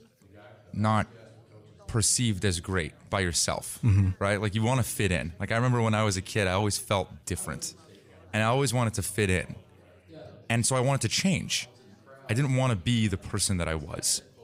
not perceived as great by yourself, mm-hmm. right? Like you want to fit in. Like I remember when I was a kid, I always felt different and I always wanted to fit in. And so I wanted to change. I didn't want to be the person that I was.